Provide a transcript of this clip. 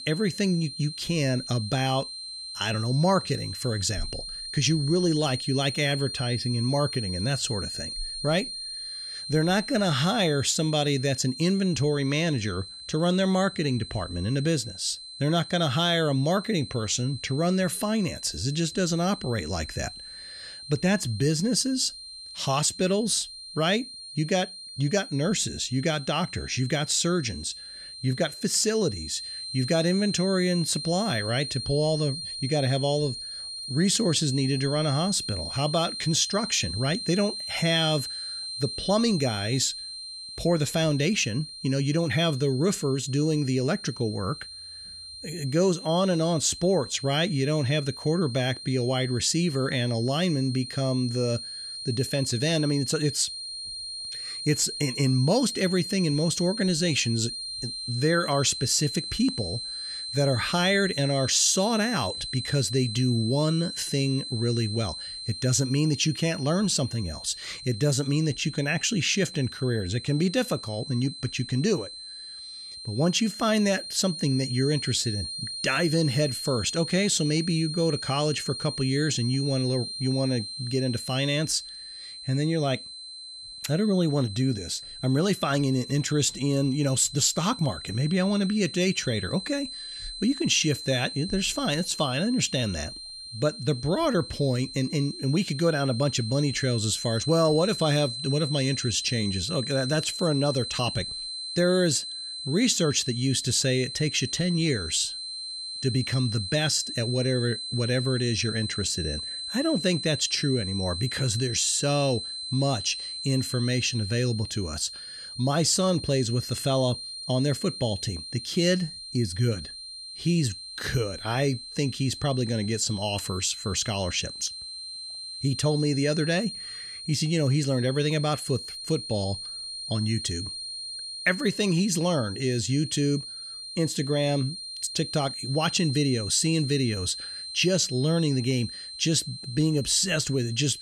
everything you, you can about i don't know marketing for example because you really like you like advertising and marketing and that sort of thing right they're not gonna hire somebody that's an inventory manager to run their marketing department in a the business. They're not gonna hire a marketing person to run their finances. It just doesn't operate like that. But that's businesses, hospitals, right? You got you got nurses, you got doctors, you've got surgeons, you've got facilities, you've got inventory and supply, right? To pull all the you gotta have all the resources needed to run a hospital. How about construction, right? They don't have the plumbing guys pour the foundation. You know, you don't have the roofers doing the electrical work. It goes on and on sports, right? You don't have the quarterback be a wide receiver and a lineman become the the defensive end. I mean it's it's it's in, in most everything in most organizations there are specific people that are hired and are sought out because they do one thing really well. It doesn't mean that you can't learn something else. It doesn't mean that you can actually shift in careers. It can be difficult, and you, but you can do it. But once you find that something that you're interested in, dive in head first. Okay, so maybe you go to college for a couple of years, and you want to you want to get into finance, and then you're like. I don't really want to do this. I'm really finding an interest in, you know, the stock market. Maybe I want to be a day trader. Okay, well, you can shift that. There's fine. It's fine. I understand that. But the broader point, and, and, and we could go down a bunch of bunny trails as far as, well, what if I have, what if my interest changes? Okay, that's for another topic. There is research that used to say it takes you 10 years. To become the best at whatever whatever it is you're interested in, I don't think that's true anymore because there's so much information available to us. My son plays with the fella on their football team. The kid is good. He's good. I think he's probably going to get some offers for scholarships. He told me the other day. He said, "You know, he's learned everything about f- football on YouTube. Everything he's learned is YouTube, Instagram." TikTok, watching videos, seeing videos, just learning the game, just being obsessed with it, just